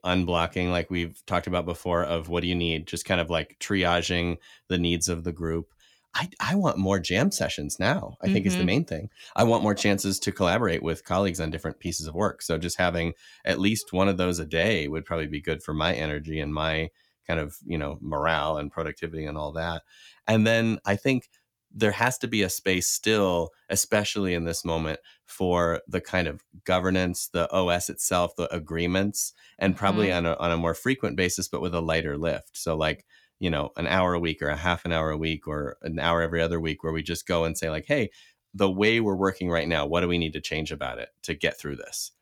unblocking like we've talked about before of what do you need just kind of like triaging the needs of the group i i want more jam sessions now i mm-hmm. think is the main thing i want more chances to collaborate with colleagues on different pieces of work so just having at least one of those a day would probably be good for my energy and my kind of you know morale and productivity and all that and then i think there has to be a space still, especially in this moment, for the kind of governance, the OS itself, the agreements, and probably mm-hmm. on a, on a more frequent basis, but with a lighter lift. So, like you know, an hour a week, or a half an hour a week, or an hour every other week, where we just go and say, like, "Hey, the way we're working right now, what do we need to change about it to get through this?"